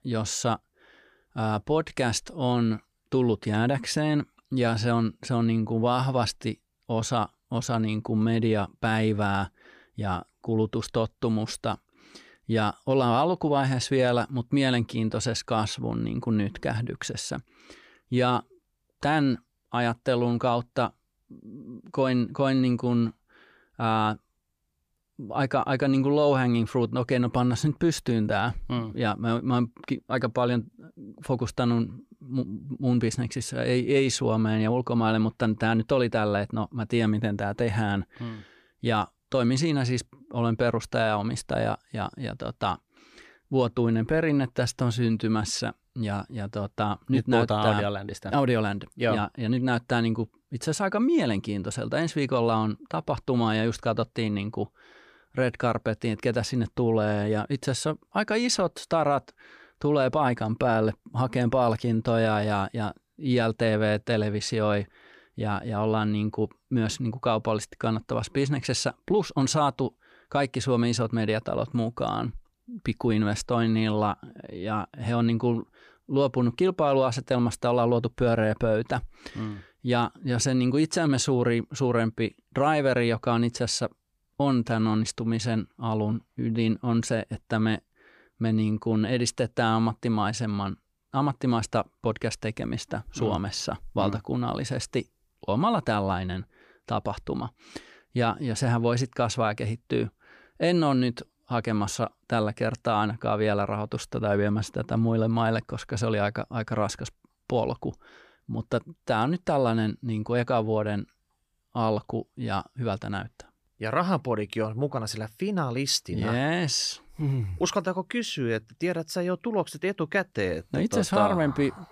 jossa podcast on tullut jäädäkseen ja se on, se on niin kuin vahvasti osa, osa niin kuin mediapäivää ja kulutustottumusta. Ja ollaan alkuvaiheessa vielä, mutta mielenkiintoisessa kasvun niin kuin nyt kähdyksessä. Ja tämän ajattelun kautta koin, koin niin kuin, ää, aika, aika niin kuin low hanging fruit, no, okei, no panna se nyt pystyyn tämä. Mm. Ja mä, mä oon aika paljon fokustanut mun, mun bisneksissä, ei, ei, Suomeen ja ulkomaille, mutta tämä nyt oli tällä, että no mä tiedän miten tämä tehdään. Mm. Ja toimin siinä siis, olen perustaja ja omistaja ja, ja, ja tota, Vuotuinen perinne tästä on syntymässä. Ja, ja tota, nyt nyt näyttää Audiolandista. Audioland. Ja, ja nyt näyttää niin kuin itse asiassa aika mielenkiintoiselta. Ensi viikolla on tapahtuma ja just katsottiin niin kuin Red Carpetiin, että ketä sinne tulee. Ja itse asiassa aika isot tarat tulee paikan päälle hakemaan palkintoja ja, ja ILTV televisioi ja, ja ollaan niin kuin myös niin kuin kaupallisesti kannattavassa bisneksessä. Plus on saatu kaikki Suomen isot mediatalot mukaan pikuinvestoinnilla, ja he on niin kuin luopunut kilpailuasetelmasta, ollaan luotu pyöreä pöytä, mm. ja, ja se niin kuin itseämme suuri, suurempi driveri, joka on itse asiassa on tämän onnistumisen alun ydin, on se, että me me niin kuin edistetään ammattimaisemman, ammattimaista podcast-tekemistä Suomessa mm. valtakunnallisesti omalla tällainen tapahtuma, ja, ja sehän voi sitten kasvaa ja kehittyä. En ole nyt hakemassa tällä kertaa ainakaan vielä rahoitusta tai viemässä tätä muille maille, koska se oli aika, aika raskas polku. Mutta tämä on nyt tällainen niin eka vuoden alku ja hyvältä näyttää. Ja Rahapodikin on mukana sillä finalistina. Yes. Mm-hmm. Uskaltaako kysyä, että tiedät sä jo tulokset etukäteen? No itse asiassa tuota... harvempi,